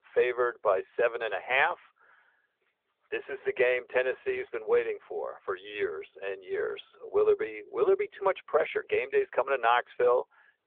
favored by seven and a half this is the game tennessee has been waiting for for years and years will there be will there be too much pressure game days coming to knoxville